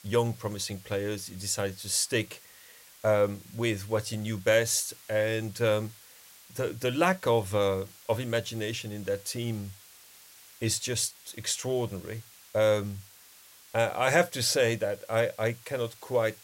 young promising players he decided to stick um, with what he knew best and um, the the lack of, uh, of imagination in that team is just extraordinary um, i have to say that i i cannot quite